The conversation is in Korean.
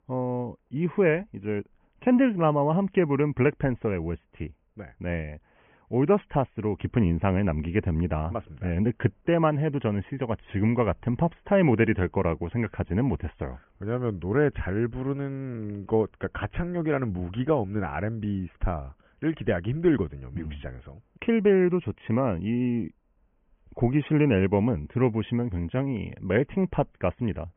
어, 이후에 이제 캔들릭 라마와 함께 부른 블랙팬서의 OST, 네. 네. 올더 스타스로 깊은 인상을 남기게 됩니다. 맞습니다. 네. 근데 그때만 해도 저는 시저가 지금과 같은 팝스타의 모델이 될 거라고 생각하지는 못했어요. 왜냐면 하 노래 잘 부르는 것, 그러니까 가창력이라는 무기가 없는 R&B 스타를 기대하기 힘들거든요. 미국 시장에서. 음. 킬빌도 좋지만, 이, 고기실린 앨범은 들어 보시면 굉장히 멜팅팟 같습니다.